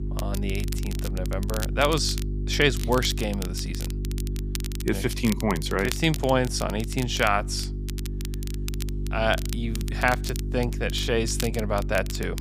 on the eighteenth of November. That was Shea's worst game of the season. He had fifteen you know, points, right? Fifteen points on eighteen shots. Uh, you have to think that Shea's thinking about that too,